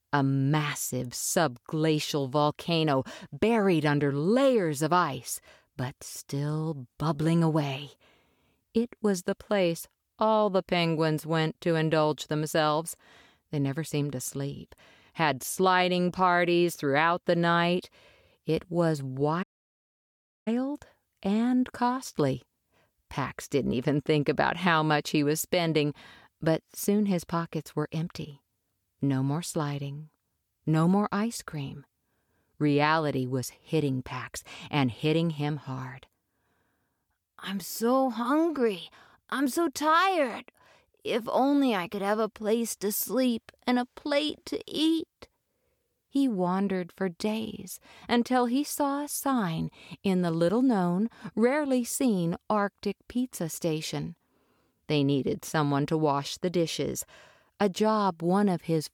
a massive subglacial volcano buried under layers of ice, but still bubbling away. It was the place all the penguins went to indulge themselves. They never seemed to sleep. Had sliding parties throughout the night. It was wild and costly. Pax didn't even think about how much he was spending, but soon his pockets were empty. No more sliding, no more ice cream. Reality was hitting Pax, and hitting him hard. I'm so hungry. I'm so tired. If only I could have a place to sleep and a plate to eat! He wandered for days until he saw a sign in the little known, rarely seen Arctic Pizza Station. They needed someone to wash the dishes, a job one of his